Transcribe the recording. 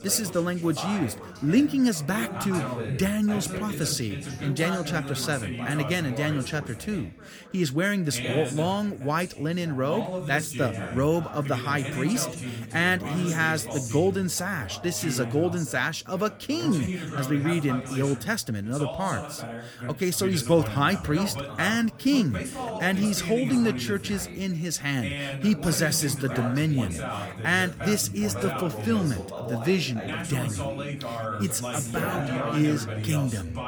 this is the language used linking us back to Daniel's prophecy in Daniel chapter 7 and again in Daniel chapter 2 he is wearing this long white linen robe that's the robe of the high priest and he has the golden sash this is a golden sash of a king as we read in the Old Testament and other parts. Okay, so he's both high priest and king, and he's holding the churches in his hand. He possesses the dominion, and this is the fulfillment of the vision of Daniel. It's about his kingdom.